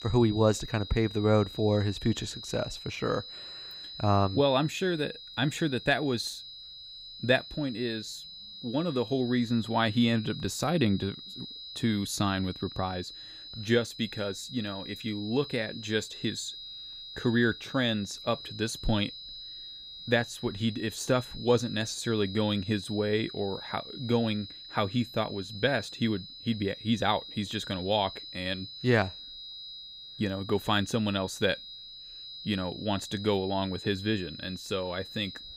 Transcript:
Or who he was, to kind of pave the road for his future success, for sure. Um, well, I'm sure that I'm sure that that was that point is one of the whole reasons why he ended up deciding to to sign with Reprise, just because you know if you look at just his career trends up to this point, that's what he'd if stuff wasn't necessarily going his way or how going how he thought was best, he would he'd be he's out, he's just gonna walk and yeah you know go find someone else that you know wants to go along with his vision and so i think